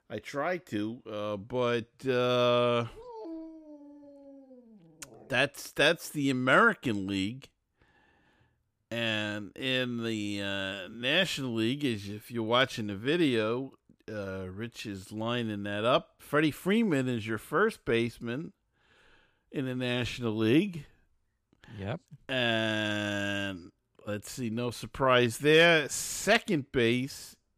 I try to, uh, but uh, that's that's the American League. And in the uh, National League, as if you're watching the video, uh, Rich is lining that up. Freddie Freeman is your first baseman. In the National League. Yep. And let's see, no surprise there. Second base